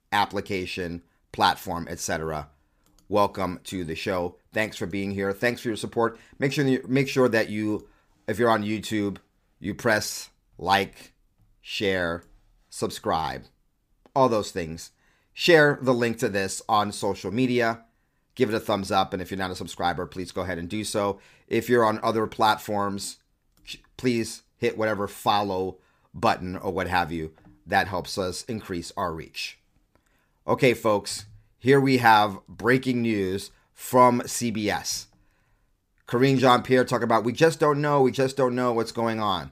application, platform, etc. Welcome to the show. Thanks for being here. Thanks for your support. Make sure that you, make sure that you if you're on YouTube, you press like, share, subscribe. All those things. Share the link to this on social media. Give it a thumbs up and if you're not a subscriber, please go ahead and do so. If you're on other platforms, please hit whatever follow button or what have you. That helps us increase our reach. Okay, folks. Here we have breaking news from CBS. Kareem Jean Pierre talking about we just don't know, we just don't know what's going on.